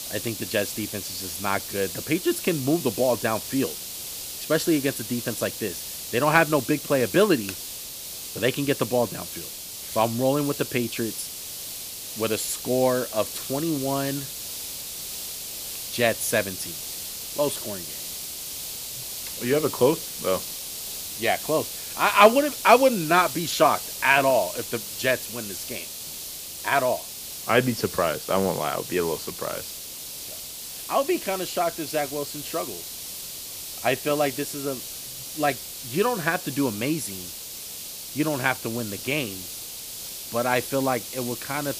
I think the Jets defense is just not good. The Patriots can move the ball downfield, especially against a defense like this. They don't have no big playability, but they can get the ball downfield. So I'm rolling with the Patriots with a score of 21, Jets 17, low-scoring game. Well, you have a close, though. Yeah, close. I, I would not I would not be shocked at all if the Jets win this game. At all. I'd be surprised. I won't lie. I'll be a little surprised. Okay. I'll be kind of shocked if Zach Wilson struggles. I feel like this is a like you don't have to do amazing. You don't have to win the game. But I feel like it would kind of